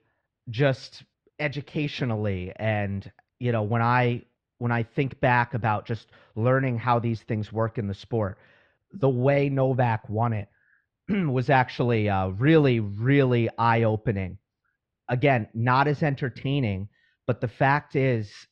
just educationally and you know, when I when I think back about just learning how these things work in the sport the way novak won it was actually uh, really really eye opening again not as entertaining but the fact is